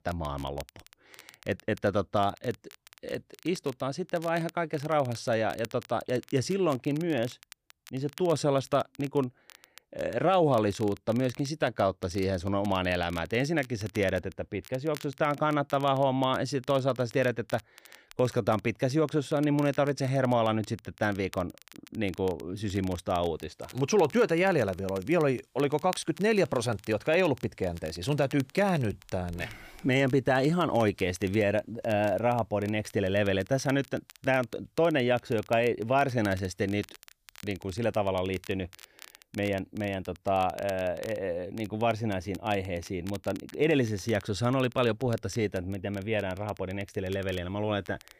maailman loppu. Et, et, tota, et, et, istutaan sitten vaan ihan kaikessa rauhassa ja, ja, tota, ja, ja silloinkin myös niin se tuo sellaista niin kuin, ä, rauhallisuutta myöskin sitä kautta siihen sun omaan elämään. Et ensinnäkin sä tiedät, että pitkässä juoksussa on kannattavaa hommaa ja toisaalta sä tiedät, että koska tämä on pitkässä juoksussa, niin mun ei tarvitse hermoilla nyt sitten tämän viikon sysimusta niin sysimustaa uutista. Mutta sulla on työtä jäljellä vielä. oliko 24 prosenttia, jotka ei ollut pitkäjänteisiä? Sun täytyy käännyttää ne. Meidän pitää ihan oikeasti viedä rahapodin nextille levelle. Tässä on nyt tämä on toinen jakso, joka ei varsinaisesti nyt niin sillä tavalla liittynyt meidän, meidän tota, öö, öö, niin kuin varsinaisiin aiheisiin, mutta edellisessä jaksossahan oli paljon puhetta siitä, että miten me viedään rahapodin ekstille levelille. Mä luulen,